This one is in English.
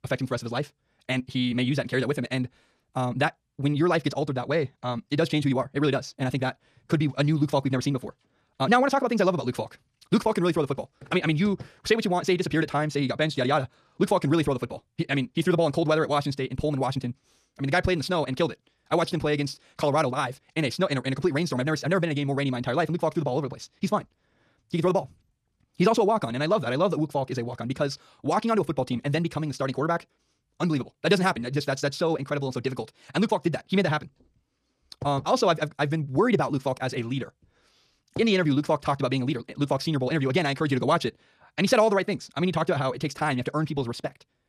affect him the rest of his life. And he may use that and carry that with him. And um, that, when your life gets altered that way, um, it does change who you are. It really does. And I think that could be a new Luke Falk we've never seen before. Uh, now, I want to talk about things I love about Luke Falk. Luke Falk can really throw the football. I mean, I mean, you say what you want. Say he disappeared at times. Say he got benched. Yada yada. Luke Falk can really throw the football. He, I mean, he threw the ball in cold weather at Washington State in Pullman, Washington. I mean, the guy played in the snow and killed it. I watched him play against Colorado live in a, snow, in a, in a complete rainstorm. I've never, I've never been in a game more rainy in my entire life. And Luke Falk threw the ball all over the place. He's fine, he can throw the ball. He's also a walk on. And I love that. I love that Luke Falk is a walk on because walking onto a football team and then becoming the starting quarterback, unbelievable. That doesn't happen. That just, that's, that's so incredible and so difficult. And Luke Falk did that, he made that happen. Um, also, I've, I've I've been worried about Luke Falk as a leader. In the interview, Luke Falk talked about being a leader. Luke Falk Senior Bowl interview. Again, I encourage you to go watch it. And he said all the right things. I mean, he talked about how it takes time. You have to earn people's respect.